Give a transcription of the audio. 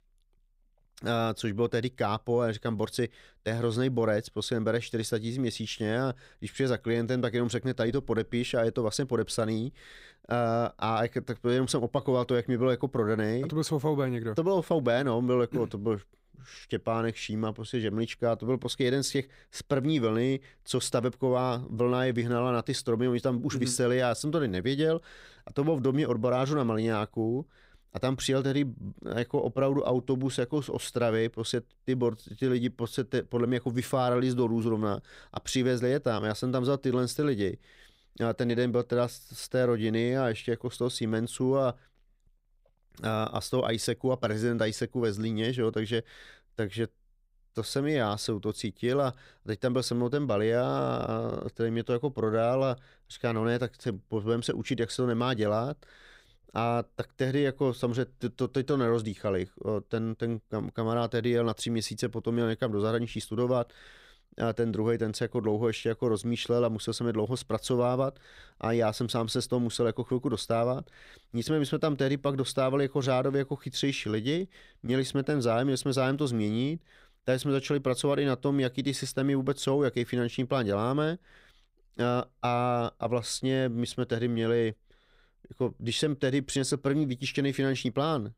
Uh, což bylo tehdy kápo a já říkám, borci, to je hrozný borec, prostě bere 400 tisíc měsíčně a když přijde za klientem, tak jenom řekne, tady to podepíš a je to vlastně podepsaný. Uh, a jak, tak jenom jsem opakoval to, jak mi bylo jako prodaný. A to byl svou VB někdo? To bylo VB, no, byl jako, mm. to byl Štěpánek, Šíma, prostě Žemlička, to byl prostě jeden z těch z první vlny, co stavebková vlna je vyhnala na ty stromy, oni tam už mm. vysely a já jsem to nevěděl a to bylo v domě odborážu na Malináku. A tam přijel tedy jako opravdu autobus jako z Ostravy, prostě ty, ty lidi prostě ty, podle mě jako vyfárali z dolů zrovna a přivezli je tam. Já jsem tam vzal tyhle lidi. A ten jeden byl teda z, z té rodiny a ještě jako z toho Siemensu a, a, a z toho ISeku a prezident Isaacu ve Zlíně. Takže, takže to jsem i já se u toho cítil a teď tam byl se mnou ten Balia, a, který mě to jako prodal a říká, no ne, tak budeme se, se učit, jak se to nemá dělat. A tak tehdy jako samozřejmě t- to, t- to nerozdýchali. Ten, ten kam, kamarád tehdy jel na tři měsíce, potom měl někam do zahraničí studovat. A ten druhý ten se jako dlouho ještě jako rozmýšlel a musel se mi dlouho zpracovávat. A já jsem sám se z toho musel jako chvilku dostávat. Nicméně my, my jsme tam tehdy pak dostávali jako řádově jako chytřejší lidi. Měli jsme ten zájem, měli jsme zájem to změnit. Tak jsme začali pracovat i na tom, jaký ty systémy vůbec jsou, jaký finanční plán děláme. a, a, a vlastně my jsme tehdy měli, jako, když jsem tehdy přinesl první vytištěný finanční plán,